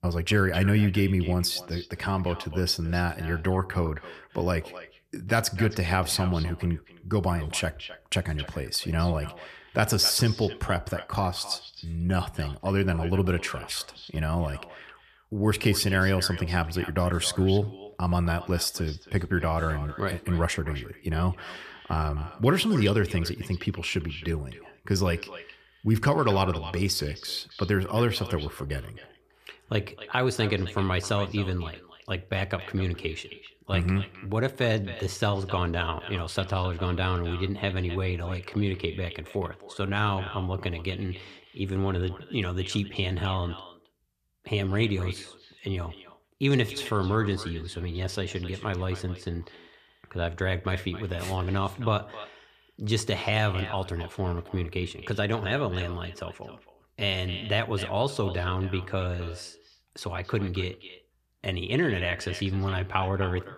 was like jerry i know you gave me once the, the combo to this and that and your door code but like that's good to have someone who can go by and check check on your place you know like that's a simple prep that costs nothing other than a little bit of trust you know like worst case scenario something happens at your daughter's school I'm on that list to pick up your daughter and, right. and rush her to you, you know? Um, what are some of the other things that you think people should be doing? Because like we've covered a lot of the basics, but there's other stuff that we're forgetting. Like I was thinking for myself, even like, like backup communication, like mm-hmm. what if the cell's gone down, you know, set dollars gone down and we didn't have any way to like communicate back and forth. So now I'm looking at getting even one of the, you know, the cheap handheld ham radios and you know, even if it's for emergency use, I mean, yes, I should get my license, and because I've dragged my feet with that long enough. But just to have an alternate form of communication, because I don't have a landline cell phone, and that was also down because so I couldn't get any internet access, even when I powered every,